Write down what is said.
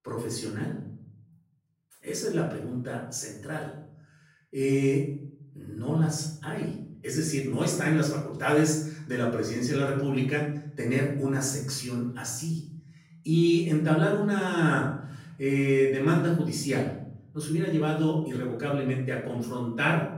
profesional? Esa es la pregunta central. Eh, no las hay. Es decir, no está en las facultades de la Presidencia de la República tener una sección así. Y entablar una eh, demanda judicial nos hubiera llevado irrevocablemente a confrontar